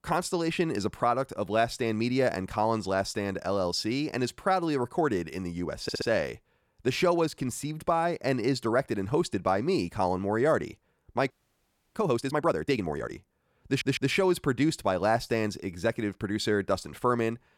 Constellation is a product of Last Stand Media and Colin's Last Stand LLC and is proudly recorded in the USA. The show was conceived by and is directed and hosted by me, Colin Moriarty. My co host is my brother, Dagan Moriarty. The show is produced by Last Stand's executive producer, Dustin Furman,